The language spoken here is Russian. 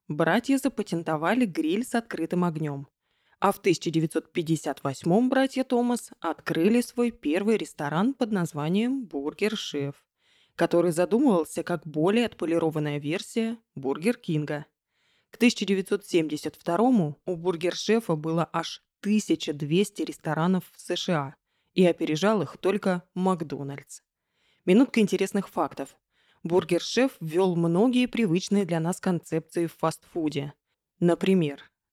братья запатентовали гриль с открытым огнем а в 1958 братья Томас открыли свой первый ресторан под названием бургер шеф который задумывался как более отполированная версия бургер кинга к 1972 у бургер шефа было аж 1200 ресторанов в сша и опережал их только макдональдс минутка интересных фактов Бургер-шеф ввел многие привычные для нас концепции в фастфуде. Например,